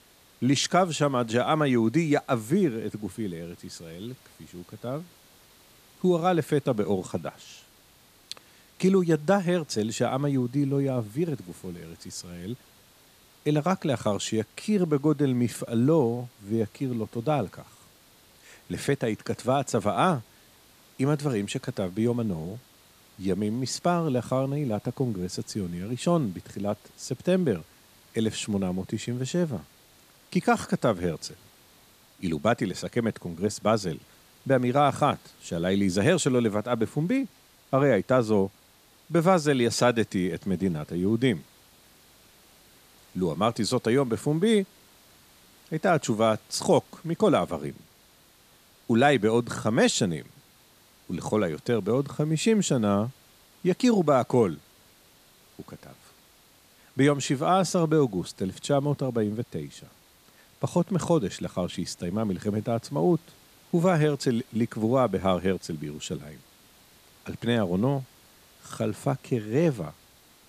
לשכב שמה, שהעם היהודי יעביר את גופי לארץ ישראל, כפי שהוא כתב, הוא הרא לפתע באור חדש. כאילו ידע הרצל שהעם היהודי לא יעביר את גופו לארץ ישראל, אלא רק לאחר שיכיר בגודל מפעלו ויכיר לו תודה על כך. לפתע התכתבה הצוואה עם הדברים שכתב ביומנו ימים מספר לאחר נעילת הקונגרס הציוני הראשון בתחילת ספטמבר 1897. כי כך כתב הרצל: אילו באתי לסכם את קונגרס באזל באמירה אחת שעליי להיזהר שלא לבטאה בפומבי, הרי הייתה זו: בבאזל יסדתי את מדינת היהודים. לו אמרתי זאת היום בפומבי, הייתה התשובה צחוק מכל העברים. אולי בעוד חמש שנים, ולכל היותר בעוד חמישים שנה, יכירו בה הכל. הוא כתב. ביום 17 באוגוסט 1949, פחות מחודש לאחר שהסתיימה מלחמת העצמאות, הובא הרצל לקבורה בהר הרצל בירושלים. על פני ארונו חלפה כרבע